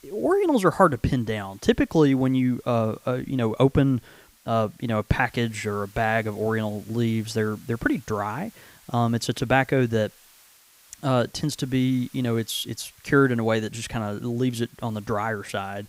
Orientals are hard to pin down. Typically, when you, uh, uh, you know, open. Uh, you know, a package or a bag of Oriental leaves—they're they're pretty dry. Um, it's a tobacco that uh, tends to be—you know—it's it's cured in a way that just kind of leaves it on the drier side.